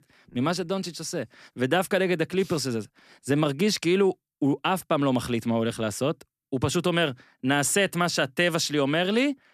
ממה שדונצ'יץ' עושה. ודווקא נגד הקליפרס הזה, זה מרגיש כאילו הוא אף פעם לא מחליט מה הוא הולך לעשות, הוא פשוט אומר, נעשה את מה שהטבע שלי אומר לי,